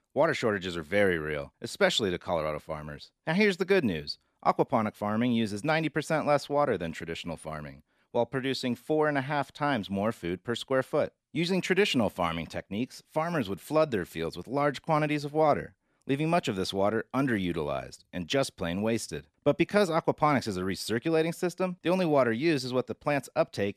Water shortages are very real, especially to Colorado farmers. Now here's the good news. Aquaponic farming uses 90% less water than traditional farming, while producing four and a half times more food per square foot. Using traditional farming techniques, farmers would flood their fields with large quantities of water. Leaving much of this water underutilized and just plain wasted. But because aquaponics is a recirculating system, the only water used is what the plants